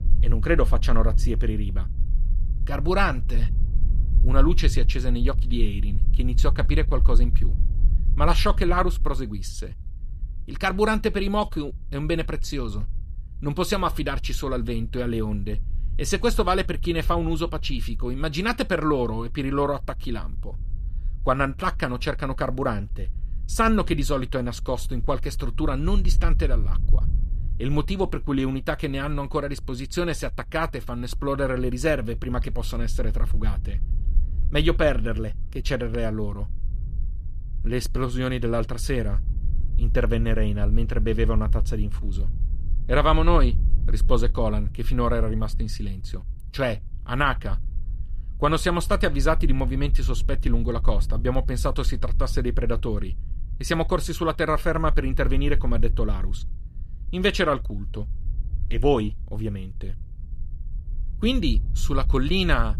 e non credo facciano razzie per i riba. Carburante. Una luce si accese negli occhi di Erin, che iniziò a capire qualcosa in più, ma lasciò che Larus proseguisse. Il carburante per i Moku è un bene prezioso. Non possiamo affidarci solo al vento e alle onde e se questo vale per chi ne fa un uso pacifico, immaginate per loro e per i loro attacchi lampo. Quando attaccano cercano carburante, sanno che di solito è nascosto in qualche struttura non distante dall'acqua e il motivo per cui le unità che ne hanno ancora a disposizione se attaccate fanno esplodere le riserve prima che possano essere trafugate. Meglio perderle che cederle a loro. Le esplosioni dell'altra sera intervenne Reinald, mentre beveva una tazza d'infuso. Di Eravamo noi, rispose Colan, che finora era rimasto in silenzio. Cioè, Anaca. Quando siamo stati avvisati di movimenti sospetti lungo la costa, abbiamo pensato si trattasse dei predatori, e siamo corsi sulla terraferma per intervenire, come ha detto Larus. Invece era il culto. E voi, ovviamente. Quindi, sulla collina.